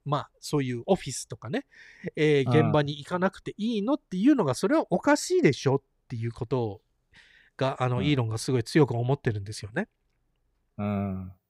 まあそういうオフィスとかねえ現場に行かなくていいのっていうのがそれはおかしいでしょっていうことがあのイーロンがすごい強く思ってるんですよね